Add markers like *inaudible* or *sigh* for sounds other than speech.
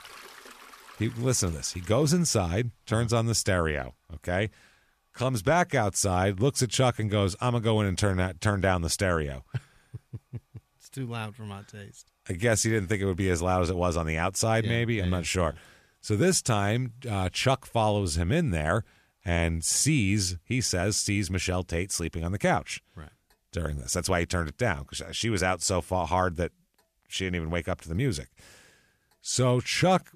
He listen to this. He goes inside, turns on the stereo. Okay, comes back outside, looks at Chuck, and goes, "I'm gonna go in and turn that, turn down the stereo. *laughs* it's too loud for my taste." I guess he didn't think it would be as loud as it was on the outside. Yeah, maybe I'm maybe. not sure so this time uh, chuck follows him in there and sees he says sees michelle tate sleeping on the couch right during this that's why he turned it down because she was out so far hard that she didn't even wake up to the music so chuck